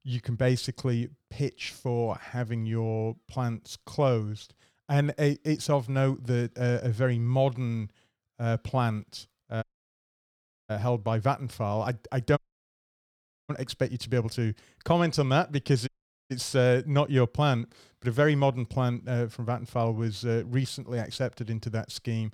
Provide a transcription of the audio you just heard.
you can basically pitch for having your plants closed. And a, it's of note that uh, a very modern uh, plant uh, held by Vattenfall, I, I don't expect you to be able to comment on that because it's uh, not your plant, but a very modern plant uh, from Vattenfall was uh, recently accepted into that scheme,